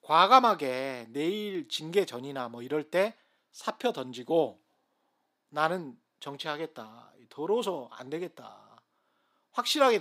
과감하게 내일 징계 전이나 뭐 이럴 때 사표 던지고 나는. 정치하겠다 이~ 더러워서 안 되겠다 확실하게